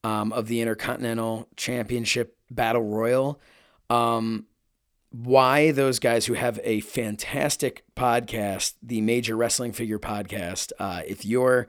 um, of the Intercontinental Championship Battle Royal. Um, why those guys who have a fantastic podcast, the Major Wrestling Figure Podcast? Uh, if you're